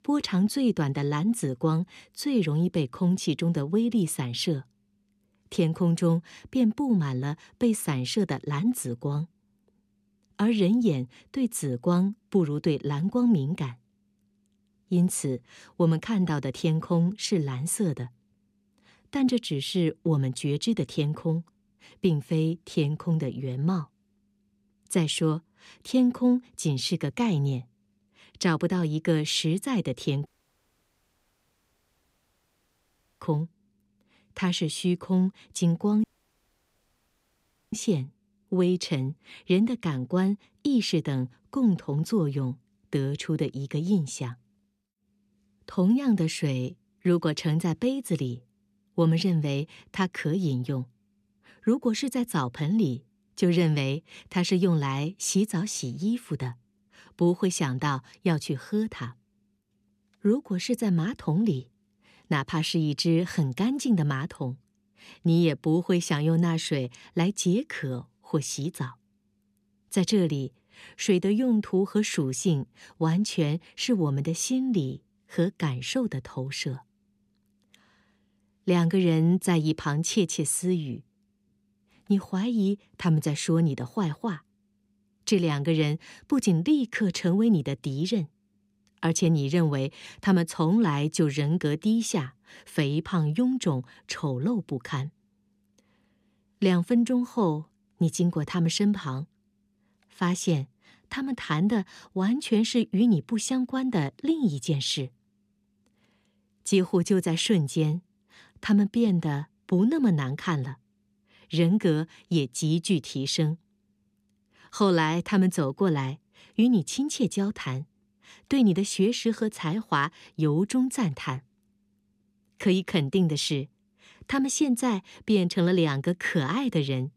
波长最短的蓝紫光最容易被空气中的微粒散射。天空中便布满了被散射的蓝紫光，而人眼对紫光不如对蓝光敏感，因此我们看到的天空是蓝色的。但这只是我们觉知的天空，并非天空的原貌。再说，天空仅是个概念，找不到一个实在的天空。它是虚空经光线。微尘、人的感官、意识等共同作用得出的一个印象。同样的水，如果盛在杯子里，我们认为它可饮用；如果是在澡盆里，就认为它是用来洗澡、洗衣服的，不会想到要去喝它。如果是在马桶里，哪怕是一只很干净的马桶，你也不会想用那水来解渴。或洗澡，在这里，水的用途和属性完全是我们的心理和感受的投射。两个人在一旁窃窃私语，你怀疑他们在说你的坏话。这两个人不仅立刻成为你的敌人，而且你认为他们从来就人格低下、肥胖臃肿、丑陋不堪。两分钟后。你经过他们身旁，发现他们谈的完全是与你不相关的另一件事。几乎就在瞬间，他们变得不那么难看了，人格也急剧提升。后来他们走过来与你亲切交谈，对你的学识和才华由衷赞叹。可以肯定的是，他们现在变成了两个可爱的人。